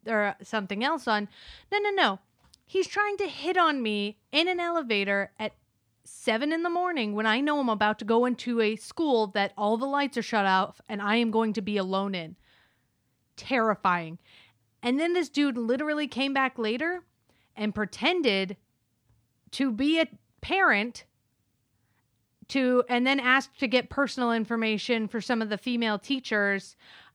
or something else on. No, no, no. He's trying to hit on me in an elevator at seven in the morning when I know I'm about to go into a school that all the lights are shut off and I am going to be alone in terrifying. And then this dude literally came back later and pretended to be a parent to and then asked to get personal information for some of the female teachers